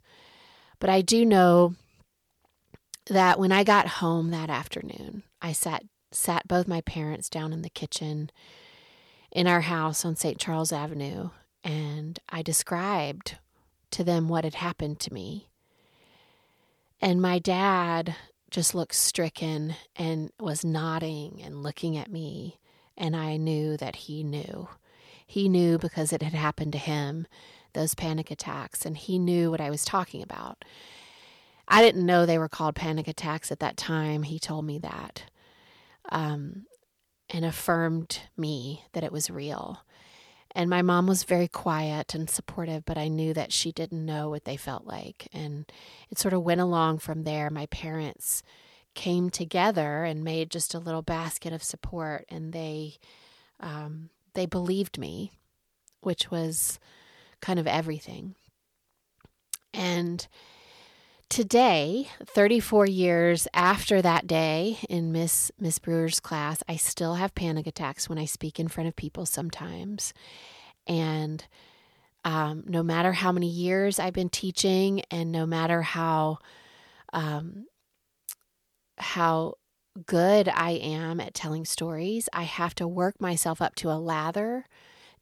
but i do know that when i got home that afternoon i sat sat both my parents down in the kitchen in our house on st charles avenue and i described to them what had happened to me and my dad just looked stricken and was nodding and looking at me and I knew that he knew. He knew because it had happened to him, those panic attacks, and he knew what I was talking about. I didn't know they were called panic attacks at that time. He told me that um, and affirmed me that it was real. And my mom was very quiet and supportive, but I knew that she didn't know what they felt like. And it sort of went along from there. My parents came together and made just a little basket of support and they um, they believed me which was kind of everything and today 34 years after that day in miss miss Brewer's class I still have panic attacks when I speak in front of people sometimes and um, no matter how many years I've been teaching and no matter how... Um, how good I am at telling stories, I have to work myself up to a lather